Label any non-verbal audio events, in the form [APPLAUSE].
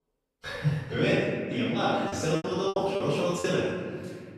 [LAUGHS] באמת. היא אמרה, זה סרט מאוד ארוך, שלוש שעות סרט.